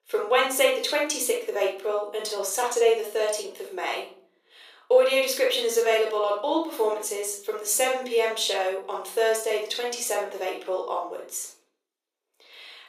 from wednesday the 26th of april until saturday the 13th of may audio description is available on all performances from the 7pm show on thursday the 27th of april onwards